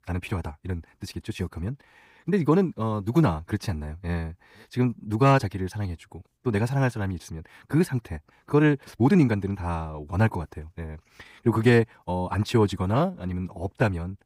나는 필요하다. 이런 뜻이겠죠, 지역하면. 근데 이거는 어, 누구나 그렇지 않나요? 예, 지금 누가 자기를 사랑해주고 또 내가 사랑할 사람이 있으면 그 상태, 그거를 모든 인간들은 다 원할 것 같아요. 예, 그리고 그게 어... 안 채워지거나 아니면 없다면